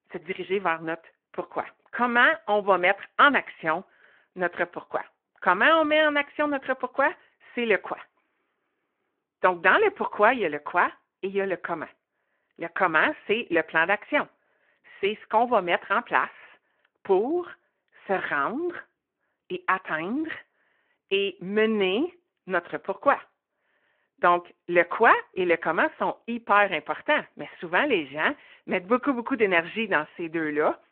se diriger vers notre pourquoi. Comment on va mettre en action. Notre pourquoi. Comment on met en action notre pourquoi C'est le quoi. Donc dans le pourquoi, il y a le quoi et il y a le comment. Le comment, c'est le plan d'action. C'est ce qu'on va mettre en place pour se rendre et atteindre et mener notre pourquoi. Donc le quoi et le comment sont hyper importants, mais souvent les gens mettent beaucoup, beaucoup d'énergie dans ces deux-là